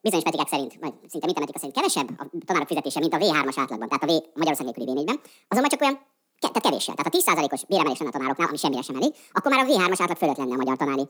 bizonyos metikák szerint, vagy szinte minden a szerint kevesebb a tanárok fizetése, mint a V3-as átlagban, tehát a V Magyarország nélküli V4-ben, azonban csak olyan, tehát kevéssel. Tehát ha 10%-os béremelés lenne a tanároknál, ami semmire sem elég, akkor már a V3-as átlag fölött lenne a magyar tanári